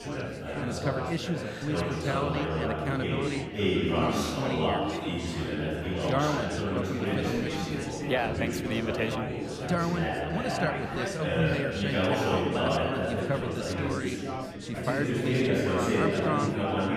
and has covered issues of police brutality and accountability for more than 20 years. Darwin, welcome to Fifth and Mission. Yeah, thanks for the invitation. Darwin, I want to start with this. Oakland Mayor Sheng Tao, last month, you've covered this story. She fired Police Chief Lauren Armstrong.